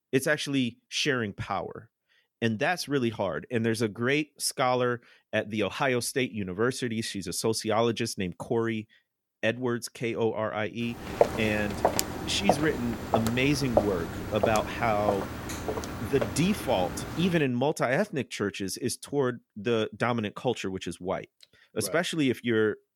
it's actually sharing power. And that's really hard. And there's a great scholar at The Ohio State University. She's a sociologist named Corey Edwards, K O R I E. And she's written amazing work about how the default, even in multi ethnic churches, is toward the dominant culture, which is white. Right. Especially if you're